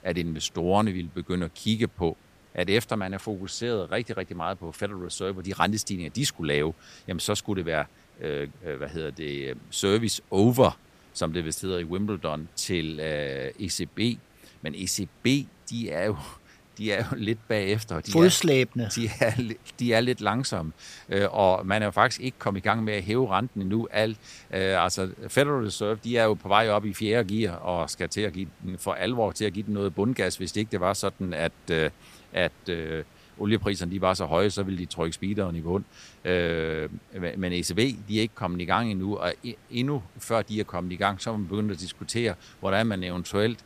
at investorerne ville begynde at kigge på, at efter man er fokuseret rigtig, rigtig meget på Federal Reserve, og de rentestigninger, de skulle lave, jamen så skulle det være, øh, hvad hedder det, service over, som det vist hedder i Wimbledon, til øh, ECB, men ECB, de er jo de er jo lidt bagefter. De er, de, er, de er lidt langsomme, og man er jo faktisk ikke kommet i gang med at hæve renten endnu. Alt, øh, altså Federal Reserve, de er jo på vej op i fjerde gear, og skal til at give den, for alvor til at give den noget bundgas, hvis det ikke det var sådan, at, øh, at øh, oliepriserne de var så høje, så ville de trykke speederen i bund. Øh, men ECB, de er ikke kommet i gang endnu, og endnu før de er kommet i gang, så er man begyndt at diskutere, hvordan man eventuelt